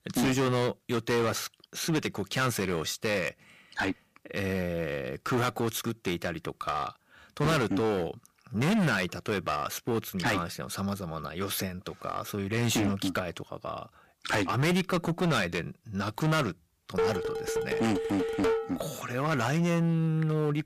通常の予定はす全てこうキャンセルをしてえ空白を作っていたりとかとなると年内例えばスポーツに関してのさまざまな予選とかそういう練習の機会とかがアメリカ国内でなくなるいうとなるとですね、うんうんうんうん、これは来年のリ